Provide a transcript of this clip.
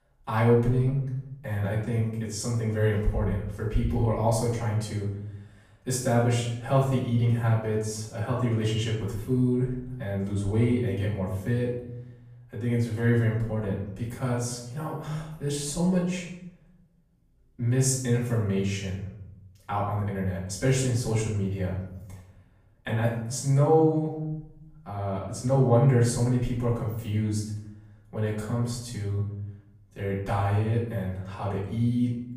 eye-opening and i think it's something very important for people who are also trying to establish healthy eating habits a healthy relationship with food and lose weight and get more fit i think it's very very important because you know there's so much misinformation on the internet especially in social media and I, it's no uh, it's no wonder so many people are confused when it comes to their diet and how to eat